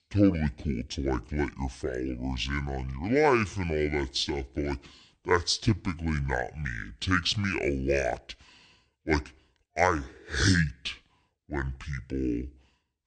totally cool to like let your followers in on your life and all that stuff but like that's typically not me it takes me a lot like I hate when people